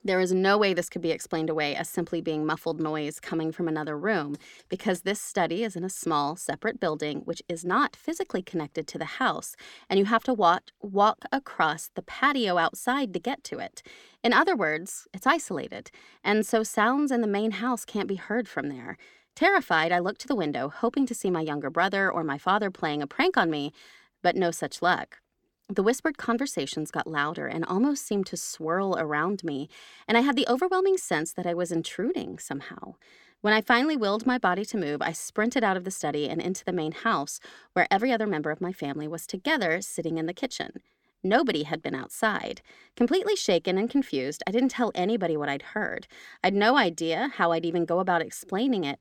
there is no way this could be explained away as simply being muffled noise coming from another room, because this study is in a small, separate building which is not physically connected to the house, and you have to walk, walk across the patio outside to get to it. In other words, it's isolated, and so sounds in the main house can't be heard from there. Terrified, I look to the window, hoping to see my younger brother or my father playing a prank on me, but no such luck. The whispered conversations got louder and almost seemed to swirl around me, and I had the overwhelming sense that I was intruding somehow. When I finally willed my body to move, I sprinted out of the study and into the main house, where every other member of my family was together sitting in the kitchen. Nobody had been outside. Completely shaken and confused, I didn't tell anybody what I'd heard. I'd no idea how I'd even go about explaining it,